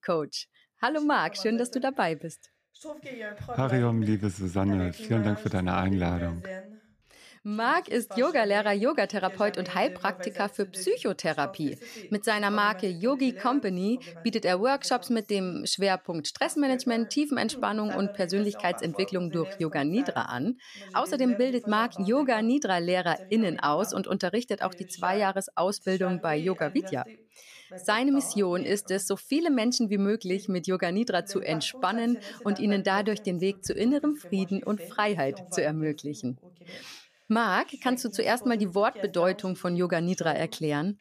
Hallo Marc, schön, dass du dabei bist. Harium, liebe Susanne, vielen Dank für deine Einladung. Marc ist Yogalehrer, Yogatherapeut und Heilpraktiker für Psychotherapie. Mit seiner Marke Yogi Company bietet er Workshops mit dem Schwerpunkt Stressmanagement, Tiefenentspannung und Persönlichkeitsentwicklung durch Yoga Nidra an. Außerdem bildet Marc Yoga Nidra-Lehrer: innen aus und unterrichtet auch die Zweijahresausbildung bei Yoga Vidya. Seine Mission ist es, so viele Menschen wie möglich mit Yoga Nidra zu entspannen und ihnen dadurch den Weg zu innerem Frieden und Freiheit zu ermöglichen. Marc, kannst du zuerst mal die Wortbedeutung von Yoga Nidra erklären?